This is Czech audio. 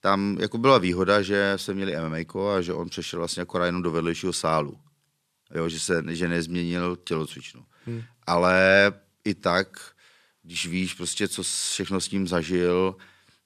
Tam jako byla výhoda, že se měli MMA a že on přešel vlastně jako do vedlejšího sálu. Jo, že se že nezměnil tělocvičnu. Hmm. Ale i tak, když víš, prostě, co s všechno s tím zažil,